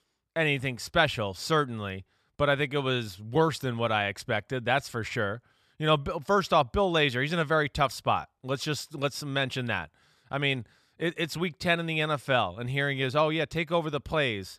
anything special certainly but i think it was worse than what i expected that's for sure you know bill, first off bill Lazor, he's in a very tough spot let's just let's mention that i mean it, it's week 10 in the nfl and hearing is oh yeah take over the plays